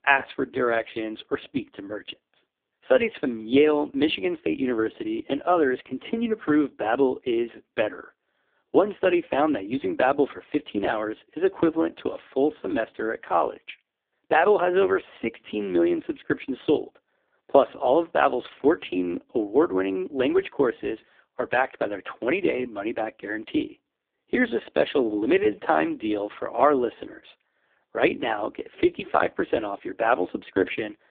ask for directions, or speak to merchants. Studies from Yale, Michigan State University, and others continue to prove Babel is better. One study found that using Babel for 15 hours is equivalent to a full semester at college. Babel has over 16 million subscriptions sold. Plus, all of Babel's 14 award-winning language courses are backed by their 20-day money-back guarantee. Here's a special limited-time deal for our listeners. Right now, get 55% off your Babel subscription,